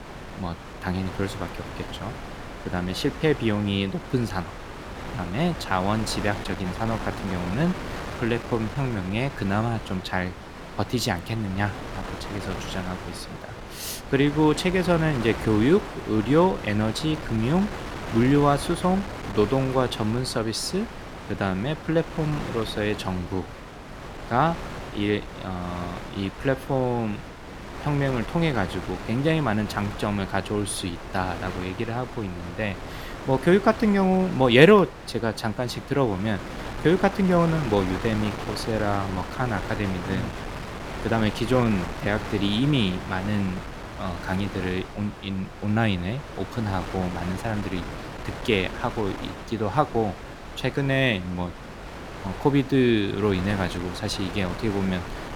뭐 당연히 그럴 수밖에 없겠죠. 그 다음에 실패 비용이 높은 산업. 그 다음에 자원 집약적인 산업 같은 경우는 플랫폼 혁명에 그나마 좀잘 버티지 않겠느냐라고 책에서 주장하고 있습니다. 그리고 책에서는 이제 교육, 의료, 에너지, 금융, 물류와 수송, 노동과 전문 서비스, 그 다음에 플랫폼으로서의 정부가 이, 어, 이 플랫폼 혁명을 통해 가지고 굉장히 많은 장점을 가져올 수 있다라고 얘기를 하고 있는데 뭐 교육 같은 경우 뭐 예로 제가 잠깐씩 들어보면 교육 같은 경우는 뭐 유데미 코세라 뭐칸 아카데미든 음. 그다음에 기존 대학들이 이미 많은 어, 강의들을 온, 인, 온라인에 오픈하고 많은 사람들이 듣게 하고 있기도 하고 최근에 뭐 코비드로 어, 인해 가지고 사실 이게 어떻게 보면